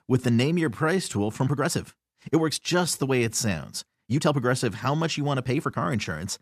with the name your price tool from Progressive. It works just the way it sounds. You tell Progressive how much you want to pay for car insurance,